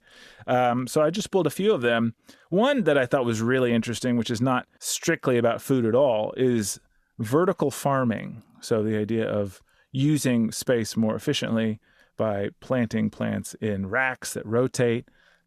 Um, so I just pulled a few of them. One that I thought was really interesting, which is not strictly about food at all, is vertical farming. So the idea of using space more efficiently by planting plants in racks that rotate,